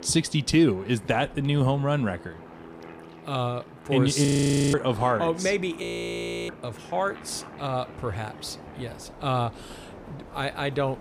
62, is that the new home run record? Uh, for in, in heart of hearts? oh, Maybe heart of hearts, uh, perhaps, yes. Uh, I, I don't